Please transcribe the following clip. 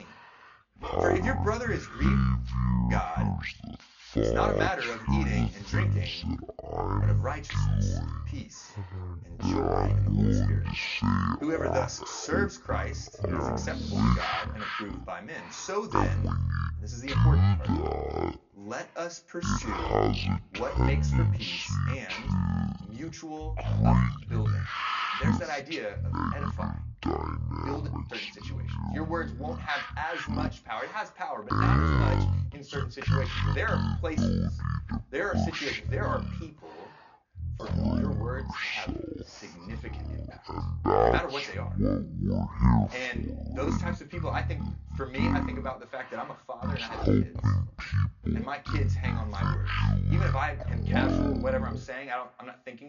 pattern of behavior. Here's the thoughts. Here are the things that I'm doing that I'm willing to say aren't helping our relationship. And when you do that, it has a tendency to greatly shift negative dynamics in your relationship. And it gives you the ability to personally. Grow yourself, you know, and that's what we're here for, right? At the end of the day, is helping people individually grow,